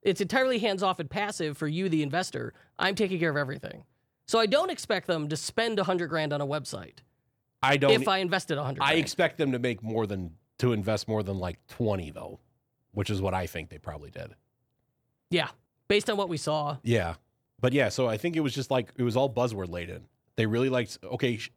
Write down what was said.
it's entirely hands off and passive for you, the investor. I'm taking care of everything. So I don't expect them to spend hundred grand on a website. I don't. If I invested hundred, I expect them to make more than to invest more than like twenty though, which is what I think they probably did. Yeah, based on what we saw. Yeah, but yeah, so I think it was just like it was all buzzword laden. They really liked okay,